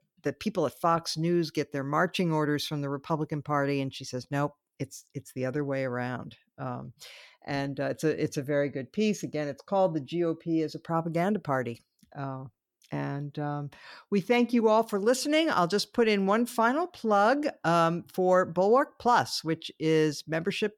the people at fox news get their marching orders from the republican party and she says nope it's it's the other way around um and uh, it's a it's a very good piece again it's called the gop as a propaganda party uh and um, we thank you all for listening i'll just put in one final plug um, for bulwark plus which is membership